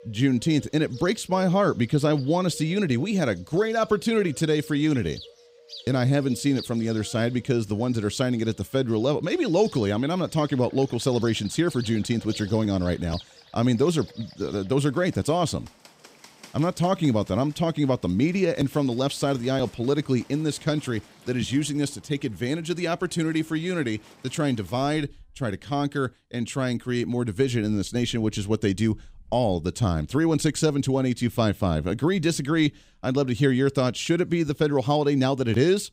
Juneteenth, and it breaks my heart because I want to see unity. We had a great opportunity today for unity, and I haven't seen it from the other side because the ones that are signing it at the federal level, maybe locally. I mean, I'm not talking about local celebrations here for Juneteenth, which are going on right now. I mean, those are those are great. That's awesome. I'm not talking about that. I'm talking about the media and from the left side of the aisle politically in this country that is using this to take advantage of the opportunity for unity to try and divide, try to conquer and try and create more division in this nation, which is what they do all the time. 316-721-8255. Five, five. Agree, disagree? I'd love to hear your thoughts. Should it be the federal holiday now that it is?